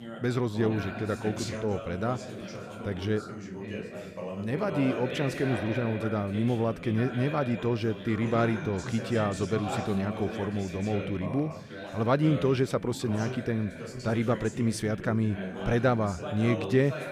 bez rozdielu, že keda koľko sa toho predá, takže nevadí občianskému združeniu, teda mimo vládke, ne, nevadí to, že tí rybári to chytia a zoberú si to nejakou formou domov tú rybu ale vadí im to, že sa proste nejaký ten, tá ryba pred tými sviatkami predáva niekde